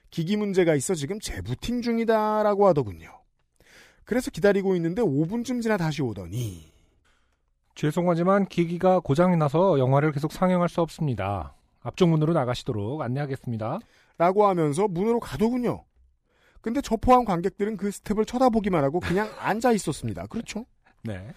기기 문제가 있어 지금 재부팅 중이다라고 하더군요. 그래서 기다리고 있는데 5분쯤 지나 다시 오더니 죄송하지만 기기가 고장이 나서 영화를 계속 상영할 수 없습니다. 앞쪽 문으로 나가시도록 안내하겠습니다.라고 하면서 문으로 가더군요. 근데 저 포함 관객들은 그 스텝을 쳐다보기만 하고 그냥 앉아 있었습니다. 그렇죠? 네.